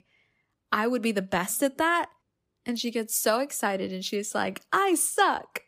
I would be the best at that. And she gets so excited and she's like, I suck.